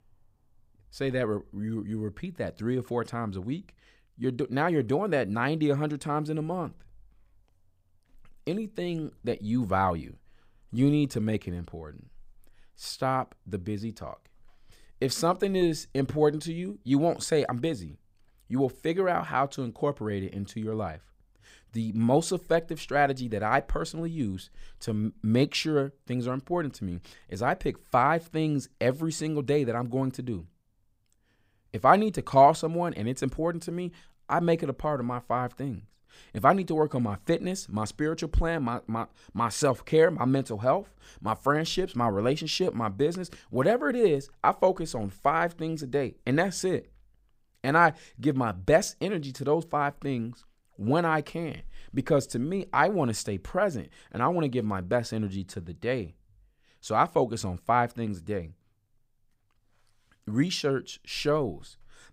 say that re- you, you repeat that three or four times a week you're do- now you're doing that 90 100 times in a month Anything that you value, you need to make it important. Stop the busy talk. If something is important to you, you won't say, I'm busy. You will figure out how to incorporate it into your life. The most effective strategy that I personally use to m- make sure things are important to me is I pick five things every single day that I'm going to do. If I need to call someone and it's important to me, I make it a part of my five things. If I need to work on my fitness, my spiritual plan, my my, my self care, my mental health, my friendships, my relationship, my business, whatever it is, I focus on five things a day, and that's it. And I give my best energy to those five things when I can, because to me, I want to stay present and I want to give my best energy to the day. So I focus on five things a day. Research shows